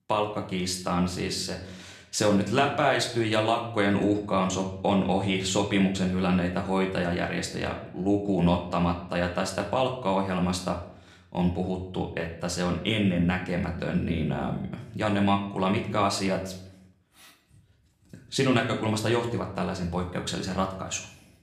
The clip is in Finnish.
palkkakiistaan, siis se, se on nyt läpäisty ja lakkojen uhka on, sop, on, ohi sopimuksen hylänneitä hoitajajärjestöjä lukuun ottamatta. Ja tästä palkkaohjelmasta on puhuttu, että se on ennen näkemätön. Niin, ähm, Janne Makkula, mitkä asiat sinun näkökulmasta johtivat tällaisen poikkeuksellisen ratkaisuun?